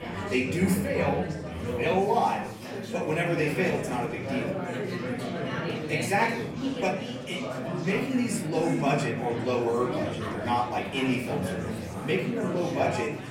They do fail, they fail a lot, but whenever they fail, it's not a big deal. Because they didn't put too much money into it. Exactly. Anyway it making these low budget or lower budget they're not like indie films or anything making them low budget